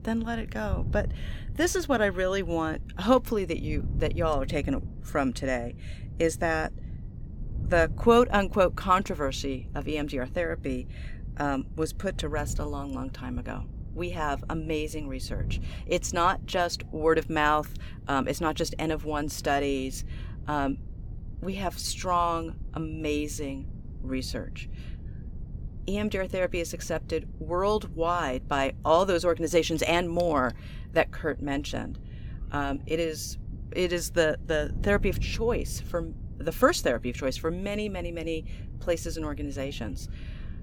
then let it go. but this is what i really want, hopefully that you, that y'all are taking from today, is that the quote-unquote controversy of EMDR therapy um, was put to rest a long, long time ago. We have amazing research. It's not just word of mouth, um, it's not just n of one studies. Um, we have strong, amazing research. EMDR therapy is accepted worldwide by all those organizations and more that Kurt mentioned. Um, it is it is the, the therapy of choice for the first therapy of choice for many, many, many places and organizations.